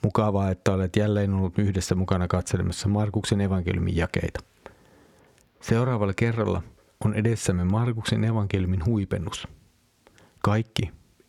Mukavaa, että olet jälleen ollut yhdessä mukana katselemassa Markuksen evankeliumin jakeita. Seuraavalla kerralla on edessämme Markuksen evankeliumin huipennus. Kaikki,